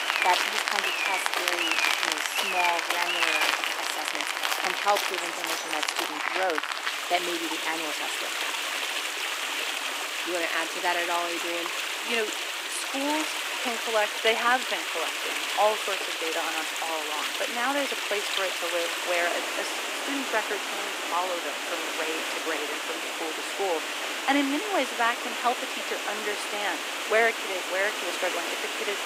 that these kinds of tests—very, you know, small, granular assessments—can help give information about student growth that maybe the annual tests don't capture. You want to add to that at all, Adrian? You know, schools. Can collect, they have been collecting all sorts of data on us all along, but now there's a place for it to live where a, a student's record can really follow them from grade to grade and from school to school. And in many ways, that can help a teacher understand where a kid is, where a kid is struggling, if a kid has